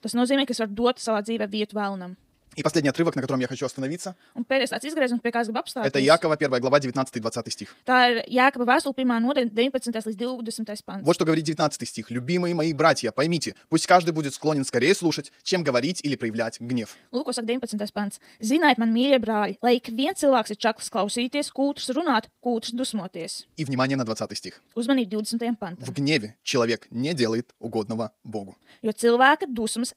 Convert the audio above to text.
И последний отрывок, на котором я ja хочу остановиться. Это Якова, первая глава, 19-20 стих. Вот что говорит девятнадцатый стих. Любимые мои братья, поймите, пусть каждый будет склонен скорее слушать, чем говорить или проявлять гнев. Uzmanība 20. 20. pantā: Gnievi, cilvēk, nedielīt ugodnava Bogu. Jo cilvēka dūmas